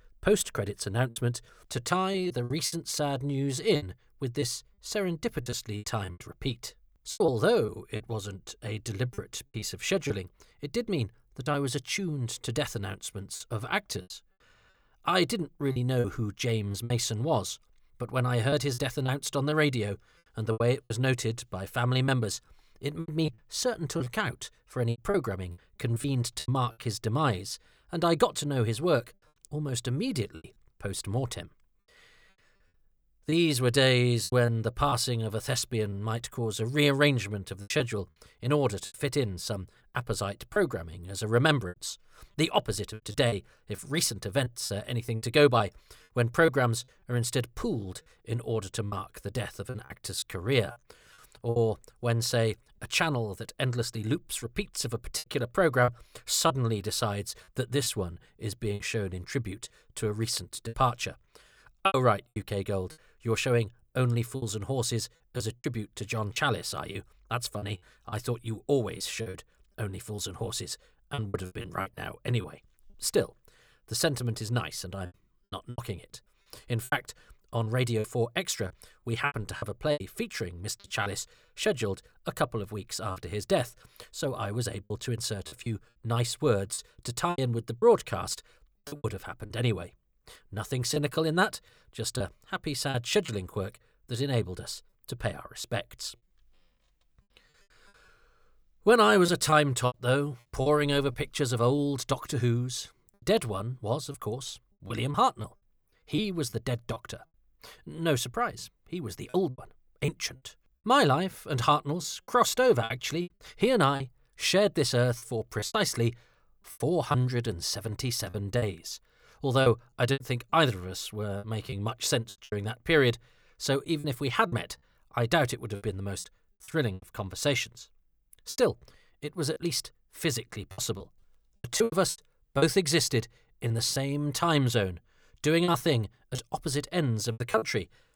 post credits announcement to tie the recent sad news in with this serendipitously timed repeat. So although it wasn't a deliberate piece of scheduling, it did mean that I was attuned to death announcements of actors. I didn't really know who James Mason was, but when I heard his death announced on the radio, and the way it was noted by family members, it made me certain to look out for any programming convened to mark his demise, and I got to know his work almost immediately post mortem. These were days when the passing of a thespian might cause a rearrangement of the schedule in order to fit in some apposite programming as a remembrance. The opposite of today, if recent events are anything to go by, when programmes are instead pooled in order to mark the death of an actor's career. Or when, say, a channel that endlessly loops repeats of a particular programme suddenly decides that this one is being shown in tribute to a recent departure. Oh, right, UK Gold, you're showing Only Fools and Horses as a tribute to John Chalice, are you? That's funny. I thought you always showed Only Fools and Horses, and would have been right now anyway. Still, the sentiment is nice, and I'm not knocking it. In fact, on Radio 4 Extra, we happened to have a play featuring Mr. Chalice scheduled a couple of weeks after his death, so I was able to insert a few nice words to tie in with the broadcast that would have happened anyway. Nothing cynical in that, just a happy sad scheduling quirk that enabled us to pay our respects. When I was a time tot, though, poring over pictures of old Doctor Who's, the dead one was, of course, William Hartnell. He was the dead doctor. No surprise, he was the old one, ancient. My life and Hartnell's crossed over, actually. He and I shared this earth for precisely 477 days. Although I don't think either of us were making much sense during that period, so even if we had met, I doubt it would have been the most thrilling of conversations. Still, it was at least physically possible. The two of us both existed in the same time zone, doing our thing at opposite ends of the country